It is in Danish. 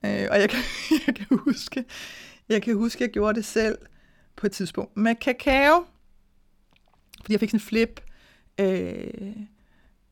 Øh, og jeg kan, jeg kan, huske, jeg kan huske, at jeg gjorde det selv på et tidspunkt med kakao. Fordi jeg fik sådan en flip.